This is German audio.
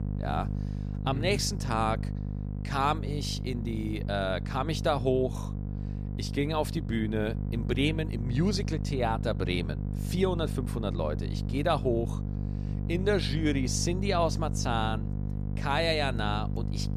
ja. am mhm. nächsten tag kam ich in die äh, kam ich da hoch ich ging auf die Bühne im Bremen, im Musical Theater Bremen. 400, 500 Leute. Ich gehe da hoch. In der Jury, Cindy aus Marzahn, Kaya Jana und ich